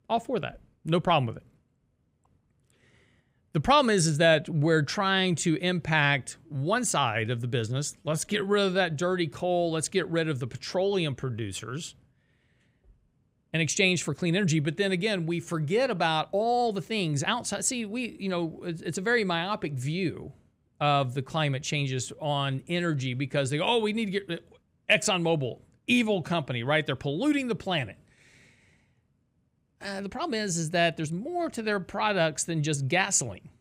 All for that. No problem with it. The problem is, is that we're trying to impact one side of the business. Let's get rid of that dirty coal, let's get rid of the petroleum producers in exchange for clean energy, but then again, we forget about all the things outside. See, we, you know, it's a very myopic view of the climate changes on energy because they go, "Oh, we need to get ExxonMobil Evil company, right? They're polluting the planet. Uh, the problem is, is that there's more to their products than just gasoline.